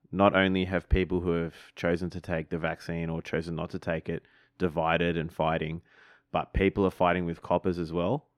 not only have people who have chosen to take the vaccine or chosen not to take it divided and fighting but people are fighting with coppers as well